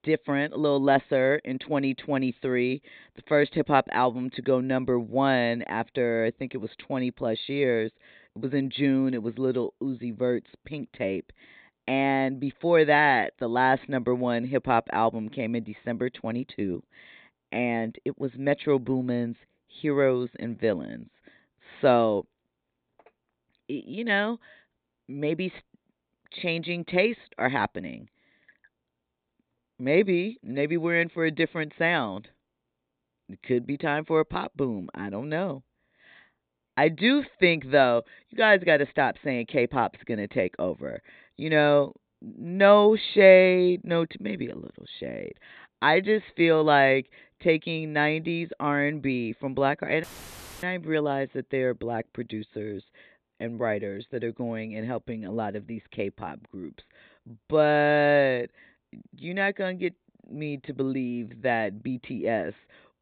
different, a little lesser in 2023. The first hip hop album to go number one after I think it was 20 plus years. It was in June. It was Little Uzi Vert's Pink Tape. And before that, the last number one hip hop album came in December 22. And it was Metro Boomin's Heroes and Villains. So, you know, maybe changing tastes are happening. Maybe, maybe we're in for a different sound. It could be time for a pop boom. I don't know. I do think though, you guys got to stop saying K-pop's gonna take over. You know, no shade, no t- maybe a little shade. I just feel like taking '90s R&B from black, r- and I realize that there are black producers and writers that are going and helping a lot of these K-pop groups. But you're not gonna get. Me to believe that BTS